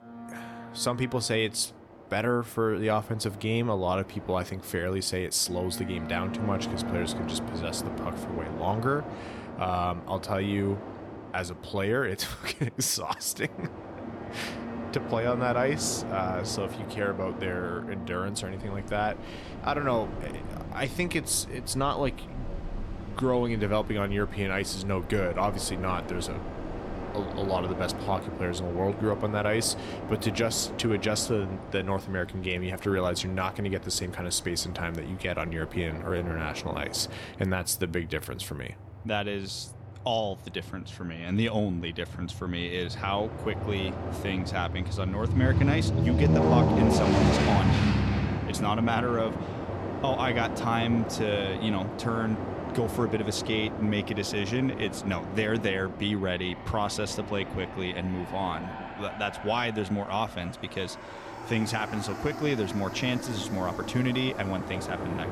some people say it's better for the offensive game a lot of people i think fairly say it slows the game down too much because players can just possess the puck for way longer um, i'll tell you as a player, it's exhausting to play on that ice. Uh, so, if you care about their endurance or anything like that, I don't know. I think it's it's not like growing and developing on European ice is no good. Obviously not. There's a a, a lot of the best hockey players in the world grew up on that ice. But to just to adjust the the North American game, you have to realize you're not going to get the same kind of space and time that you get on European or international ice, and that's the big difference for me. That is. All the difference for me, and the only difference for me is how quickly things happen. Because on North American ice, you get the puck and someone is on you. It's not a matter of, oh, I got time to you know turn, go for a bit of a skate and make a decision. It's no, they're there. Be ready. Process the play quickly and move on. That's why there's more offense because things happen so quickly. There's more chances. There's more opportunity. And when things happen that